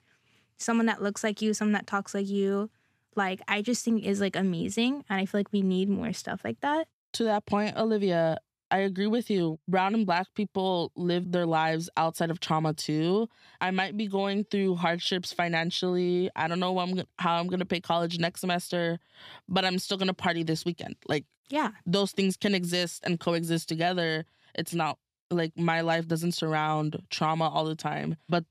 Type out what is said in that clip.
Someone that looks like you, someone that talks like you. Like I just think is like amazing and I feel like we need more stuff like that. To that point, Olivia I agree with you. Brown and black people live their lives outside of trauma too. I might be going through hardships financially. I don't know I'm, how I'm going to pay college next semester, but I'm still going to party this weekend. Like, yeah. Those things can exist and coexist together. It's not like my life doesn't surround trauma all the time, but